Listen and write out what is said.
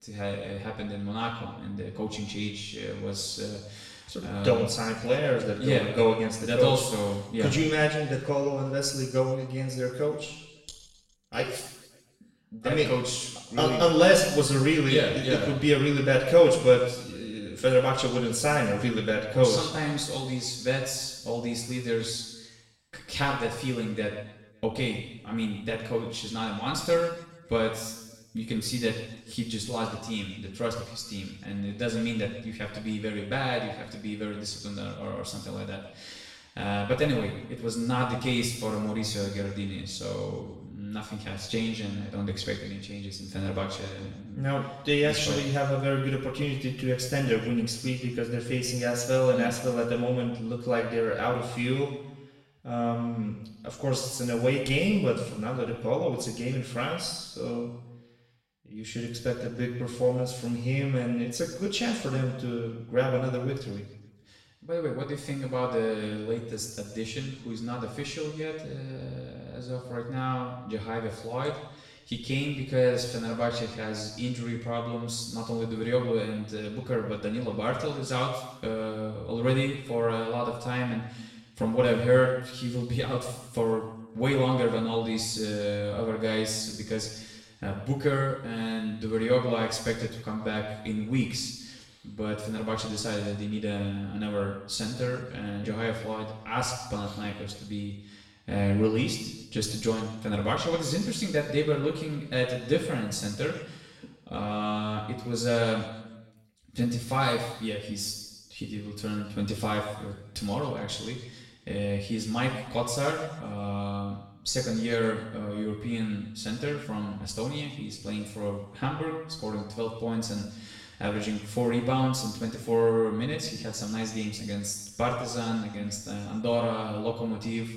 ha- happened in Monaco, and the coaching change uh, was. Uh, so um, don't sign players that go, yeah, go against the that coach. Also, yeah. could you imagine Decolo and Wesley going against their coach? I, that I mean, coach really uh, unless it was a really, yeah, it, yeah, it would be a really bad coach. But uh, Fenerbahce wouldn't sign a really bad coach. Well, sometimes all these vets, all these leaders, c- have that feeling that okay. I mean that coach is not a monster, but you can see that he just lost the team, the trust of his team, and it doesn't mean that you have to be very bad, you have to be very disciplined or, or, or something like that. Uh, but anyway, it was not the case for Maurizio gherardini so nothing has changed, and I don't expect any changes in Fenerbahce. Now they actually have a very good opportunity to extend their winning streak because they're facing Asvel, and mm-hmm. Asvel at the moment look like they're out of fuel. Um of course it's an away game but Fernando De Colo it's a game in France so you should expect a big performance from him and it's a good chance for them to grab another victory. By the way what do you think about the latest addition who is not official yet uh, as of right now Jahive Floyd. He came because Fenerbahce has injury problems not only the and uh, Booker but Danilo Bartel is out uh, already for a lot of time and from what I've heard, he will be out for way longer than all these uh, other guys because uh, Booker and Duverioglo are expected to come back in weeks. But Fenerbahce decided that he need a, another center. And yeah. Johai Floyd asked Panathinaikos to be uh, released just to join Fenerbahce. What is interesting that they were looking at a different center. Uh, it was um, 25. Yeah, he's, he, he will turn 25 uh, Tomorrow, actually, uh, he's Mike Kotsar, uh, second-year uh, European center from Estonia. He's playing for Hamburg, scoring twelve points and averaging four rebounds in twenty-four minutes. He had some nice games against Partizan, against uh, Andorra, Lokomotiv,